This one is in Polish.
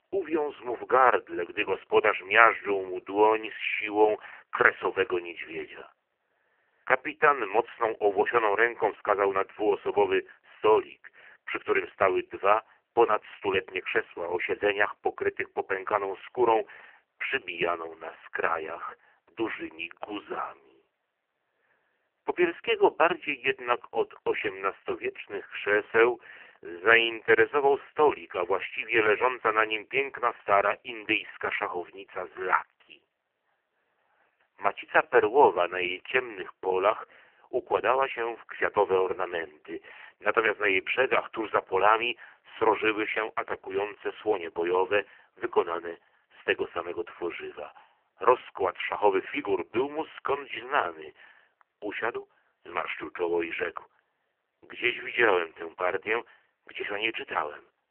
uwiązł mu w gardle, gdy gospodarz miażdżył mu dłoń z siłą kresowego niedźwiedzia. Kapitan mocną owłosioną ręką wskazał na dwuosobowy stolik, przy którym stały dwa ponad stuletnie krzesła o siedzeniach pokrytych popękaną skórą, przybijaną na skrajach. Dużymi guzami. Popielskiego bardziej jednak od osiemnastowiecznych krzeseł zainteresował stolik, a właściwie leżąca na nim piękna, stara, indyjska szachownica z laki. Macica perłowa na jej ciemnych polach układała się w kwiatowe ornamenty, natomiast na jej brzegach, tuż za polami, srożyły się atakujące słonie bojowe, wykonane z tego samego tworzywa. Rozkład szachowych figur był mu skąd znany. Usiadł, zmarszczył czoło i rzekł: Gdzieś widziałem tę partię, gdzieś o niej czytałem,